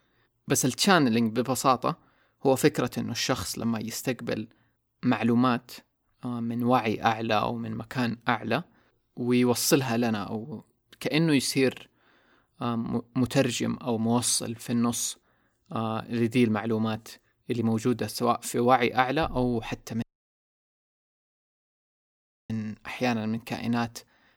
بس التشانلينج ببساطة هو فكرة إنه الشخص لما يستقبل معلومات من وعي أعلى أو من مكان أعلى ويوصلها لنا أو كأنه يصير مترجم أو موصل في النص آه لذي المعلومات اللي موجودة سواء في وعي أعلى أو حتى من أحيانا من كائنات